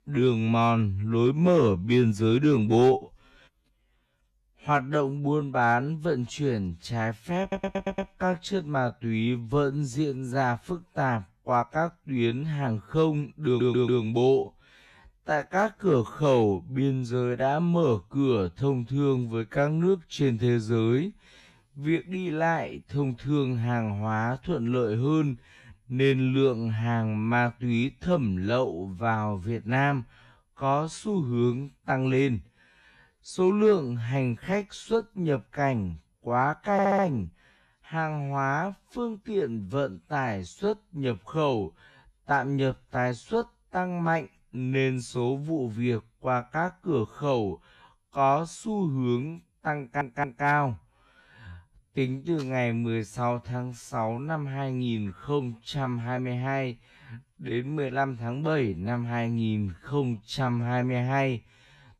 đường mòn lối mở biên giới đường bộ. Hoạt động buôn bán vận chuyển trái phép các chất ma túy vẫn diễn ra phức tạp qua các tuyến hàng không, đường bộ. Tại các cửa khẩu, biên giới đã mở cửa thông thương với các nước trên thế giới. Việc đi lại thông thương hàng hóa thuận lợi hơn nên lượng hàng ma túy thẩm lậu vào Việt Nam có xu hướng tăng lên. Số lượng hành khách xuất nhập cảnh, quá cảnh, hàng hóa, phương tiện vận tải xuất nhập khẩu, tạm nhập tái xuất tăng mạnh nên số vụ việc qua các cửa khẩu có xu hướng tăng cao. Tính từ ngày 16 tháng 6 năm 2022 đến 15 tháng 7 năm 2022,